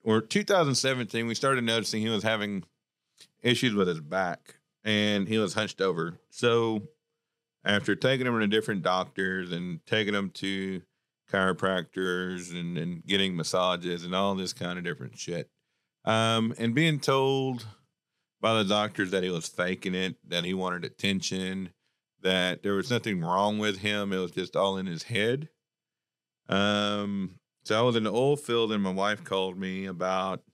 or 2017, we started noticing he was having issues with his back and he was hunched over. So after taking him to different doctors and taking him to chiropractors and, and getting massages and all this kind of different shit. Um, and being told by the doctors that he was faking it, that he wanted attention, that there was nothing wrong with him. It was just all in his head. Um, so I was in the old field and my wife called me about,